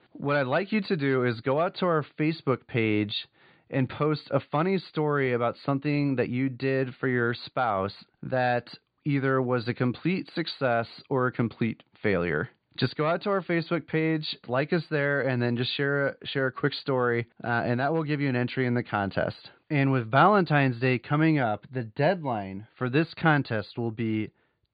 what I'd like you to do is go out to our Facebook page and post a funny story about something that you did for your spouse that either was a complete success or a complete failure. Just go out to our Facebook page, like us there, and then just share a, share a quick story, uh, and that will give you an entry in the contest. And with Valentine's Day coming up, the deadline for this contest will be.